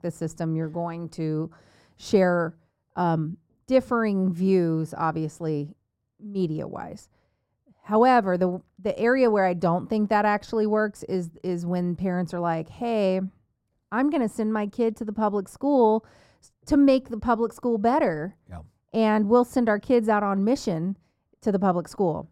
the system. You're going to share um, differing views, obviously, media-wise. However, the the area where I don't think that actually works is is when parents are like, "Hey, I'm going to send my kid to the public school to make the public school better, yep. and we'll send our kids out on mission to the public school."